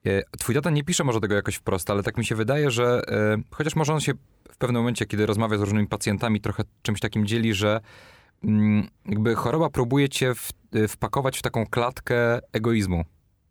Twój tata nie pisze może tego jakoś wprost, ale tak mi się wydaje, że... Y, chociaż może on się w pewnym momencie, kiedy rozmawia z różnymi pacjentami, trochę czymś takim dzieli, że y, jakby choroba próbuje cię w, y, wpakować w taką klatkę egoizmu.